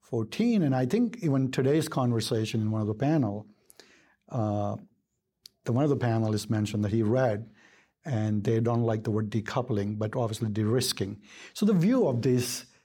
and i think even today's conversation in one of the panel, uh, the one of the panelists mentioned that he read, and they don't like the word decoupling, but obviously de risking. so the view of this,